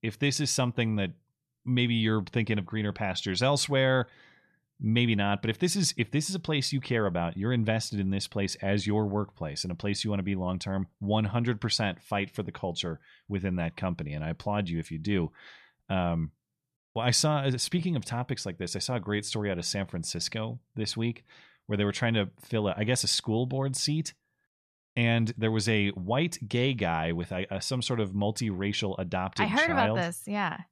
If this is something that maybe you're thinking of greener pastures elsewhere maybe not but if this is if this is a place you care about you're invested in this place as your workplace and a place you want to be long term 100% fight for the culture within that company and i applaud you if you do um, well i saw speaking of topics like this i saw a great story out of san francisco this week where they were trying to fill a, I guess a school board seat and there was a white gay guy with a, a some sort of multiracial adopted child. I heard child, about this, yeah.